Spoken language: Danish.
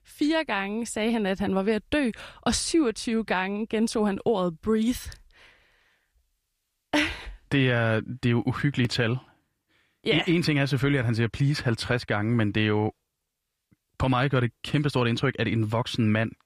Fire gange sagde han, at han var ved at dø, og 27 gange gentog han ordet breathe. det, er, det er jo uhyggeligt tal. Yeah. En, en ting er selvfølgelig, at han siger please 50 gange, men det er jo på mig, gør det et kæmpestort indtryk, at en voksen mand